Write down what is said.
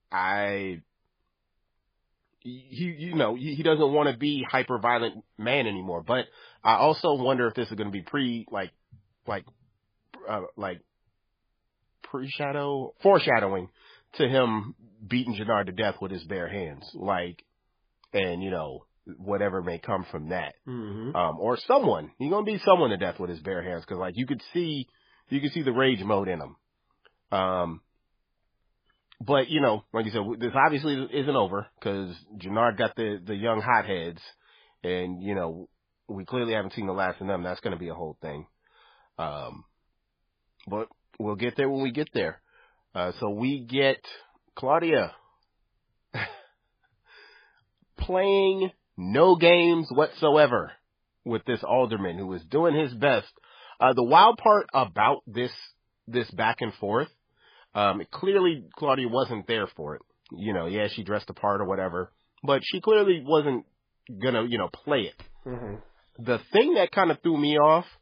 i he you know he doesn't want to be hyper violent man anymore but i also wonder if this is going to be pre like like uh like pre-shadow foreshadowing to him beating Jannard to death with his bare hands like and you know whatever may come from that mm-hmm. um or someone you're gonna be someone to death with his bare hands because like you could see you could see the rage mode in him um but you know like you said this obviously isn't over cuz Gennard got the the young hotheads and you know we clearly haven't seen the last of them that's going to be a whole thing um, but we'll get there when we get there uh, so we get Claudia playing no games whatsoever with this alderman who is doing his best uh, the wild part about this this back and forth um, clearly, Claudia wasn't there for it. You know, yeah, she dressed apart or whatever, but she clearly wasn't going to, you know, play it. Mm-hmm. The thing that kind of threw me off,